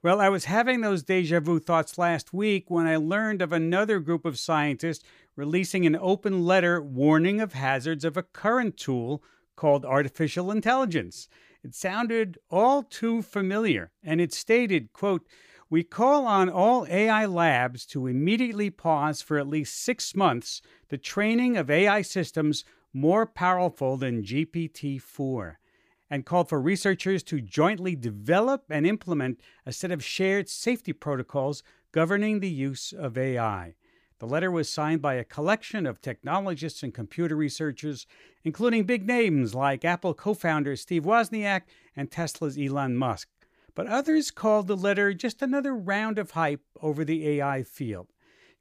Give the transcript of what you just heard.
I was having those deja vu thoughts last week when I learned of another group of scientists releasing an open letter warning of hazards of a current tool called artificial intelligence. It sounded all too familiar, and it stated quote, We call on all AI labs to immediately pause for at least six months the training of AI systems more powerful than GPT 4. And called for researchers to jointly develop and implement a set of shared safety protocols governing the use of AI. The letter was signed by a collection of technologists and computer researchers, including big names like Apple co founder Steve Wozniak and Tesla's Elon Musk. But others called the letter just another round of hype over the AI field.